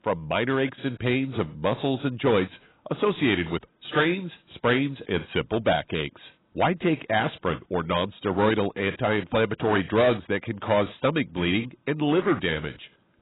from minor aches and pains of muscles and joints associated with strains, sprains, and simple backaches. Why take aspirin or non-steroidal anti-inflammatory drugs that can cause stomach bleeding and liver damage?